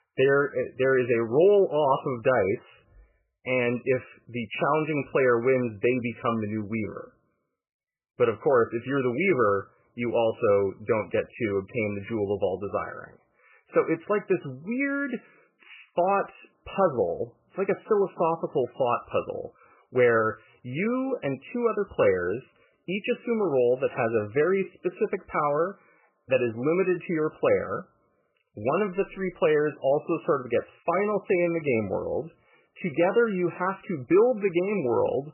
there there is a roll off of dice and if the challenging player wins they become the new weaver but of course if you're the weaver you also don't get to obtain the jewel of all desiring so it's like this weird Thought puzzle. It's like a philosophical thought puzzle where you and two other players each assume a role that has a very specific power that is limited to your player. One of the three players also sort of gets final say in the game world. Together, you have to build the game world